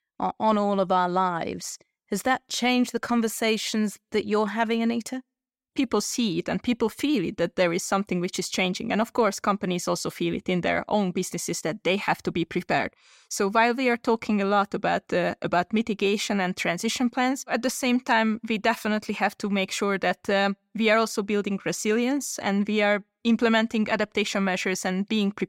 on all of our lives. Does that change the conversations that you're having, Anita? People see it and people feel it that there is something which is changing, and of course companies also feel it in their own businesses that they have to be prepared. So while we are talking a lot about uh, about mitigation and transition plans, at the same time we definitely have to make sure that um, we are also building resilience and we are. Implementing adaptation measures and being